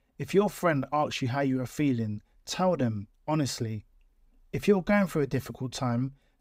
If your friend asks you how you are feeling, tell them honestly. If you're going through a difficult time,